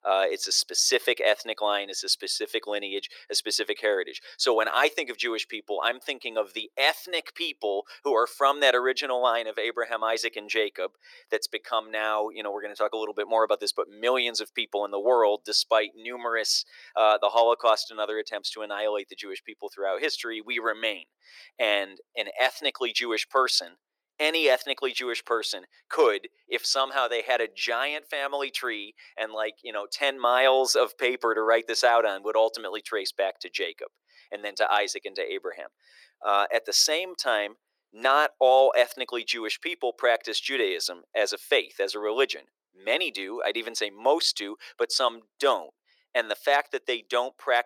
Uh, it's a specific ethnic line, it's a specific lineage, a specific heritage. So when I think of Jewish people, I'm thinking of the ethnic people who are from that original line of Abraham, Isaac, and Jacob that's become now, you know, we're going to talk a little bit more about this, but millions of people in the world, despite numerous, uh, the Holocaust and other attempts to annihilate the Jewish people throughout history, we remain. And an ethnically Jewish person. Any ethnically Jewish person could, if somehow they had a giant family tree and like, you know, 10 miles of paper to write this out on, would ultimately trace back to Jacob and then to Isaac and to Abraham. Uh, at the same time, not all ethnically Jewish people practice Judaism as a faith, as a religion. Many do, I'd even say most do, but some don't. And the fact that they don't